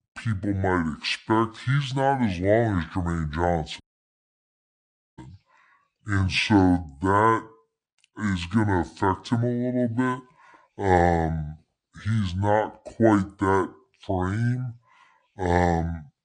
people might expect. He's not as long as Jermaine Johnson, and so that is going to affect him a little bit. Um, he's not quite that frame, um,